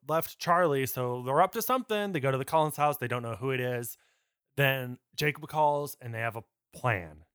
left Charlie. So, they're up to something. They go to the Collins house, they don't know who it is. Then, Jacob calls and they have a plan